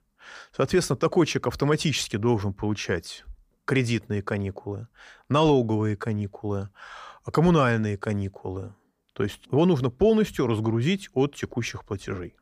Соответственно, такой человек автоматически должен получать кредитные каникулы, налоговые каникулы, коммунальные каникулы. То есть его нужно полностью разгрузить от текущих платежей.